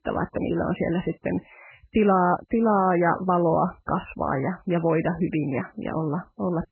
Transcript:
että niillä on siellä sitten Tilaa, tilaa, ja valoa kasvaa ja, ja, voida hyvin ja, ja olla, olla